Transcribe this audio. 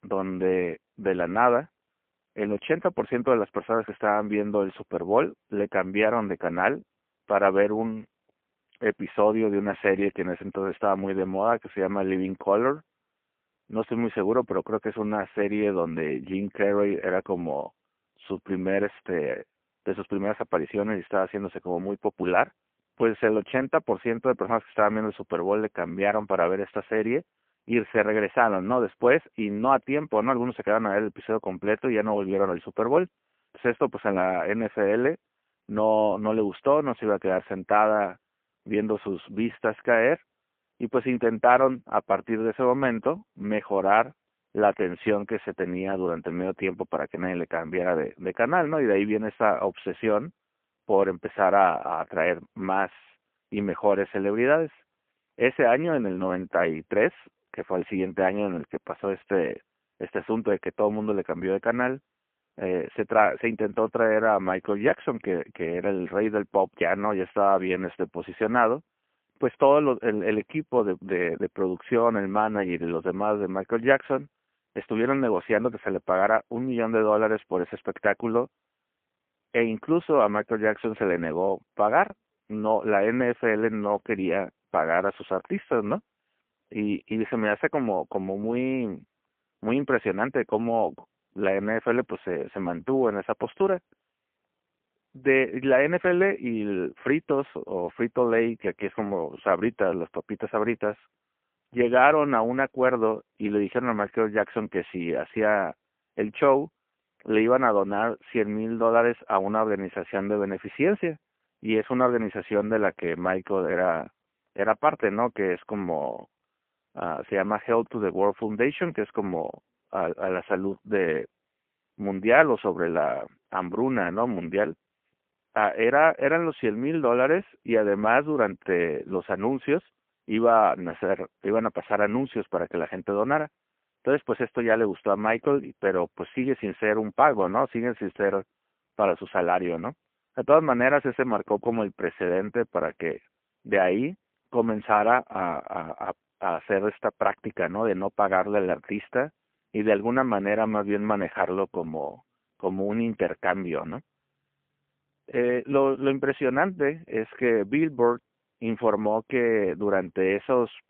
donde de la nada, el 80% de las personas que estaban viendo el Super Bowl le cambiaron de canal para ver un episodio de una serie que en ese entonces estaba muy de moda que se llama Living Color. No estoy muy seguro, pero creo que es una serie donde Jim Carrey era como su primer, este, de sus primeras apariciones y estaba haciéndose como muy popular. Pues el 80% de personas que estaban viendo el Super Bowl le cambiaron para ver esta serie. Y se regresaron, ¿no? Después y no a tiempo, ¿no? Algunos se quedaron a ver el episodio completo y ya no volvieron al Super Bowl. Entonces esto, pues, a la NFL no, no le gustó, no se iba a quedar sentada viendo sus vistas caer y, pues, intentaron a partir de ese momento mejorar la atención que se tenía durante el medio tiempo para que nadie le cambiara de, de canal, ¿no? Y de ahí viene esa obsesión por empezar a, a atraer más y mejores celebridades. Ese año, en el 93... Que fue el siguiente año en el que pasó este, este asunto de que todo el mundo le cambió de canal. Eh, se, tra- se intentó traer a Michael Jackson, que, que era el rey del pop, ya no ya estaba bien este, posicionado. Pues todo lo, el, el equipo de, de, de producción, el manager y los demás de Michael Jackson estuvieron negociando que se le pagara un millón de dólares por ese espectáculo, e incluso a Michael Jackson se le negó pagar. No, la NFL no quería pagar a sus artistas, ¿no? Y, y se me hace como, como muy, muy impresionante cómo la NFL pues, se, se mantuvo en esa postura. De la NFL y el Fritos o Frito Ley, que aquí es como Sabritas, las papitas sabritas, llegaron a un acuerdo y le dijeron a Michael Jackson que si hacía el show, le iban a donar 100 mil dólares a una organización de beneficencia. Y es una organización de la que Michael era era parte, ¿no? Que es como... Uh, se llama Health to the World Foundation, que es como a, a la salud de mundial o sobre la hambruna, ¿no? Mundial. Uh, era, eran los 100 mil dólares y además durante los anuncios iba a nacer, iban a pasar anuncios para que la gente donara. Entonces, pues esto ya le gustó a Michael, y, pero pues sigue sin ser un pago, ¿no? Sigue sin ser para su salario, ¿no? De todas maneras, ese marcó como el precedente para que de ahí comenzara a, a, a a hacer esta práctica no de no pagarle al artista y de alguna manera más bien manejarlo como como un intercambio no eh, lo, lo impresionante es que billboard informó que durante esos